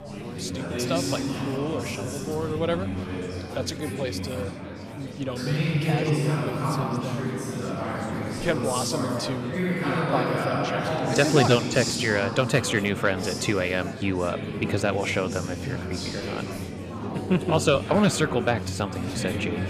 stupid stuff like pool or shuffleboard or whatever that's a good place to, you know, make casual acquaintances that can blossom into, you know, proper friendships. Definitely don't text your uh, don't text your new friends at two a.m. You up because that will show them if you're creepy or not. also, I want to circle back to something you said,